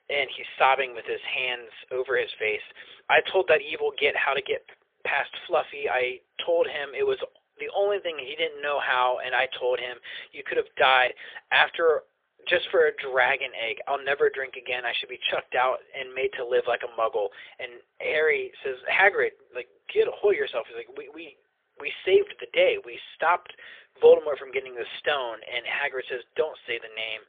and he's sobbing with his hands over his face i told that evil git how to get past fluffy i told him it was the only thing he didn't know how and i told him you could have died after just for a dragon egg, I'll never drink again. I should be chucked out and made to live like a muggle. And Harry says, "Hagrid, like, get a hold of yourself." He's like, "We, we, we saved the day. We stopped Voldemort from getting the stone." And Hagrid says, "Don't say the name.